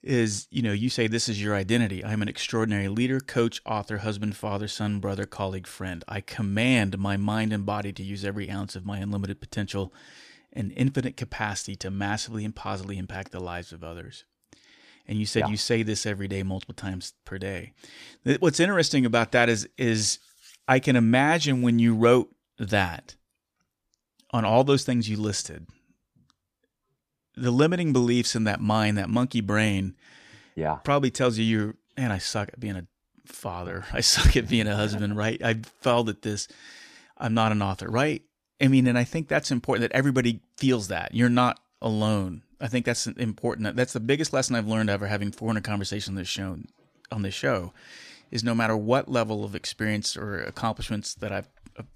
is, you know, you say this is your identity. I am an extraordinary leader, coach, author, husband, father, son, brother, colleague, friend. I command my mind and body to use every ounce of my unlimited potential, and infinite capacity to massively and positively impact the lives of others and you said yeah. you say this every day multiple times per day. What's interesting about that is is I can imagine when you wrote that on all those things you listed. The limiting beliefs in that mind, that monkey brain. Yeah. Probably tells you you are and I suck at being a father. I suck at being a husband, right? I felt that this I'm not an author, right? I mean and I think that's important that everybody feels that. You're not alone. I think that's important. That's the biggest lesson I've learned ever having four hundred conversations on this show. On this show, is no matter what level of experience or accomplishments that I've, uh,